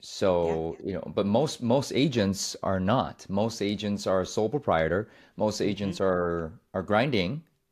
so yeah, yeah. you know but most most agents are not most agents are sole proprietor most agents mm-hmm. are are grinding